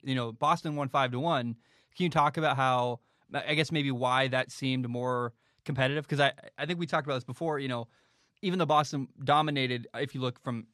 You know, Boston won five to one. Can you talk about how, I guess, maybe why that seemed more competitive? Because I, I think we talked about this before. You know, even though Boston dominated, if you look from